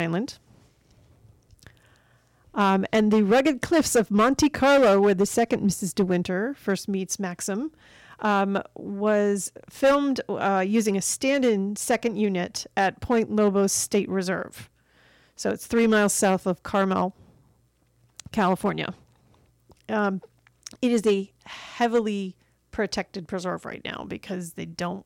Island, um, and the rugged cliffs of Monte Carlo, where the second Mrs. De Winter first meets Maxim, um, was filmed uh, using a stand-in second unit at Point Lobos State Reserve. So it's three miles south of Carmel, California. Um, it is a heavily protected preserve right now because they don't